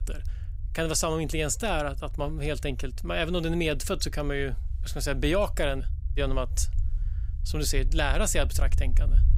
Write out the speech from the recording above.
Kan det vara samma intelligens där? Att, att man helt enkelt, man, även om den är medfödd, så kan man ju jag ska säga, bejaka den genom att som du säger, lära sig abstrakt tänkande.